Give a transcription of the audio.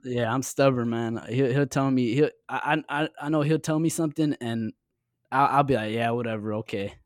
yeah, I'm stubborn, man. He'll, he'll tell me he I, I I know he'll tell me something, and I'll, I'll be like, yeah, whatever, okay.